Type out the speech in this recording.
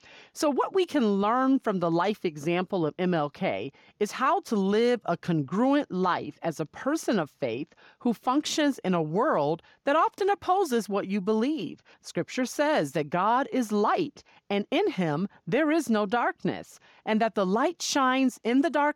So, what we can learn from the life example of MLK is how to live a congruent life as a person of faith who functions in a world that often opposes what you believe. Scripture says that God is light, and in him there is no darkness, and that the light shines in the